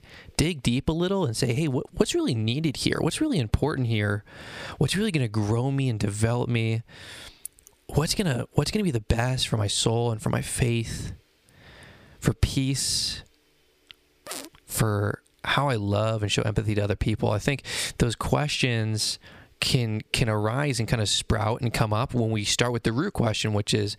dig deep a little and say, "Hey, wh- what's really needed here? What's really important here? What's really going to grow me and develop me? What's going to what's going to be the best for my soul and for my faith? For peace? For how I love and show empathy to other people?" I think those questions can can arise and kind of sprout and come up when we start with the root question, which is,